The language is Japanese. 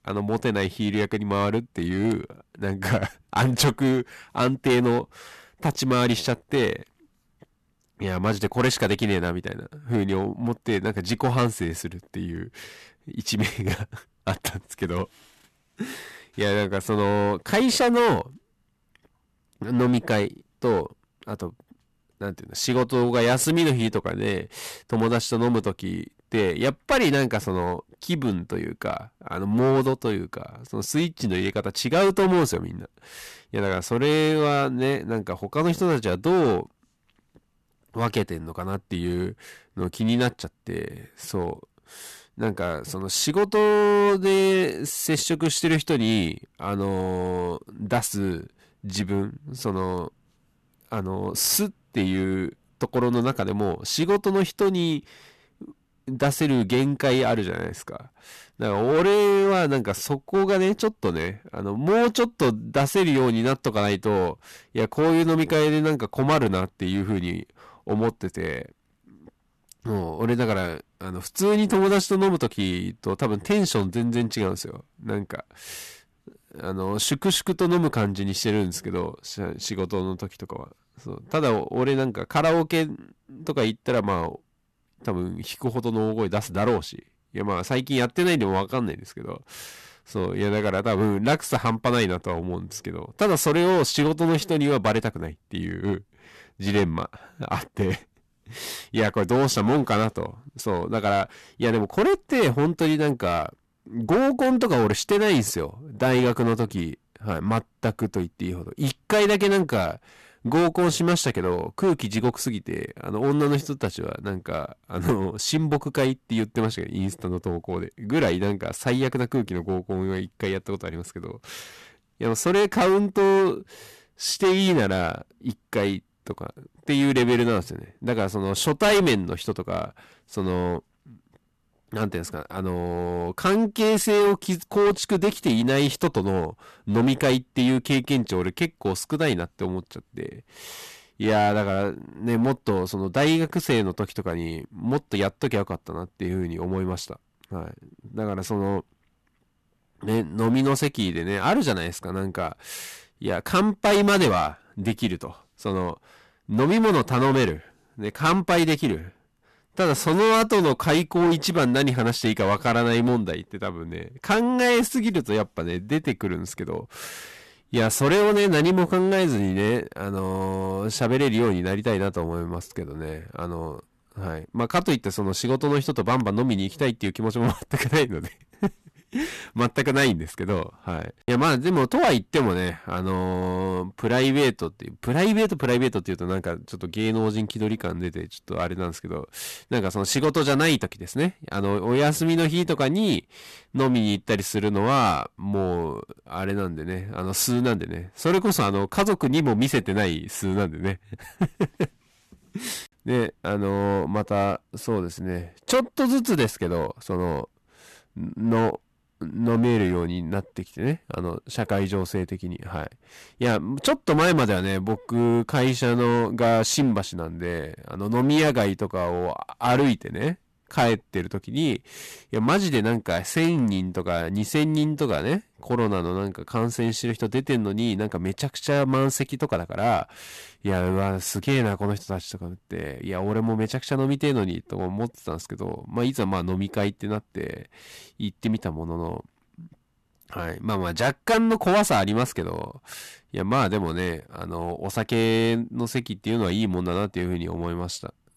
あのモテないヒール役に回るっていうなんか安直安定の立ち回りしちゃっていやマジでこれしかできねえなみたいなふうに思ってなんか自己反省するっていう一面があったんですけど。いやなんかその会社の飲み会とあとなんていうの仕事が休みの日とかで友達と飲む時ってやっぱりなんかその気分というかあのモードというかそのスイッチの入れ方違うと思うんですよみんな。いやだからそれはねなんか他の人たちはどう分けてるのかなっていうの気になっちゃって。そうなんかその仕事で接触してる人にあの出す自分その「す」っていうところの中でも仕事の人に出せるだから俺はなんかそこがねちょっとねあのもうちょっと出せるようになっとかないといやこういう飲み会でなんか困るなっていうふうに思ってて。もう俺だからあの普通に友達と飲む時と多分テンション全然違うんですよ。なんかあの粛々と飲む感じにしてるんですけど仕事の時とかはそう。ただ俺なんかカラオケとか行ったらまあ多分弾くほどの大声出すだろうしいやまあ最近やってないでも分かんないですけどそういやだから多分落差半端ないなとは思うんですけどただそれを仕事の人にはバレたくないっていうジレンマあって。いやこれどううしたももんかかなとそうだからいやでもこれって本当になんか合コンとか俺してないんですよ大学の時はい全くと言っていいほど1回だけなんか合コンしましたけど空気地獄すぎてあの女の人たちは「親睦会」って言ってましたけどインスタの投稿でぐらいなんか最悪な空気の合コンは1回やったことありますけどいやそれカウントしていいなら1回。っだからその初対面の人とかその何て言うんですかあのー、関係性を構築できていない人との飲み会っていう経験値俺結構少ないなって思っちゃっていやーだからねもっとその大学生の時とかにもっとやっときゃよかったなっていうふうに思いました、はい、だからそのね飲みの席でねあるじゃないですかなんかいや乾杯まではできるとその飲み物頼めるる、ね、乾杯できるただその後の開口一番何話していいかわからない問題って多分ね考えすぎるとやっぱね出てくるんですけどいやそれをね何も考えずにねあの喋、ー、れるようになりたいなと思いますけどねあのー、はいまあかといってその仕事の人とバンバン飲みに行きたいっていう気持ちも全くないので。全くないんですけど、はい、いやまあでもとはいってもね、あのー、プライベートってプライベートプライベートっていうとなんかちょっと芸能人気取り感出てちょっとあれなんですけどなんかその仕事じゃない時ですねあのお休みの日とかに飲みに行ったりするのはもうあれなんでね数なんでねそれこそあの家族にも見せてない数なんでねで 、ね、あのー、またそうですねちょっとずつですけどそのの飲めるようになってきてね。あの社会情勢的にはいいや。ちょっと前まではね。僕会社のが新橋なんで、あの飲み屋街とかを歩いてね。帰ってる時にいやマジでなんか1000人とか2000人とかねコロナのなんか感染してる人出てんのになんかめちゃくちゃ満席とかだからいやうわすげえなこの人たちとかっていや俺もめちゃくちゃ飲みてえのにと思ってたんですけど、まあ、いざまあ飲み会ってなって行ってみたものの、はい、まあまあ若干の怖さありますけどいやまあでもねあのお酒の席っていうのはいいもんだなっていうふうに思いました。